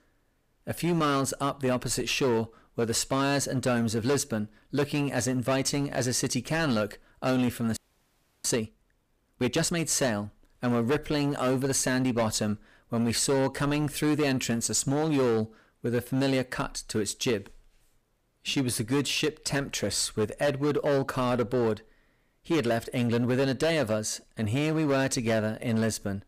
A few miles up the opposite shore were the spires and domes of Lisbon, looking as inviting as a city can look only from the sea. We had just made sail and were rippling over the sandy bottom when we saw coming through the entrance a small yawl with a familiar cut to its jib. She was the good ship Temptress with Edward Alcard aboard. He had left England within a day of us, and here we were together in Lisbon.